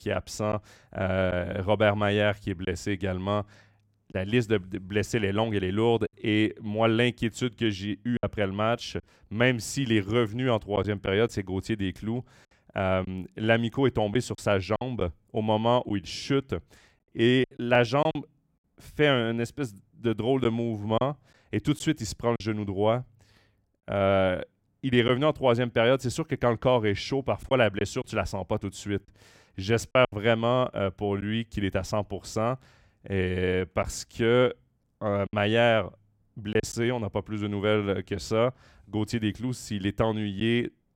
est absent, euh, Robert Mayer qui est blessé également. La liste de blessés est longue, et les lourde. Et moi, l'inquiétude que j'ai eue après le match, même s'il si est revenu en troisième période, c'est Gauthier des Clous. Euh, l'amico est tombé sur sa jambe au moment où il chute. Et la jambe. Fait un, une espèce de drôle de mouvement et tout de suite il se prend le genou droit. Euh, il est revenu en troisième période. C'est sûr que quand le corps est chaud, parfois la blessure, tu ne la sens pas tout de suite. J'espère vraiment euh, pour lui qu'il est à 100% et parce que euh, Maillère blessé, on n'a pas plus de nouvelles que ça. Gauthier Desclous, s'il est ennuyé